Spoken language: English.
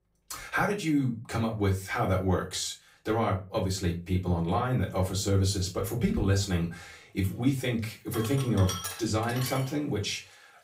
how did you come up with how that works there are obviously people online that offer services but for people listening if we think if we're thinking of designing something which